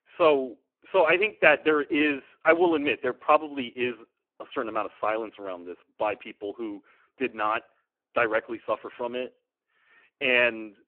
So so I think that there is I will admit there probably is a certain amount of silence around this by people who did not directly suffer from it. And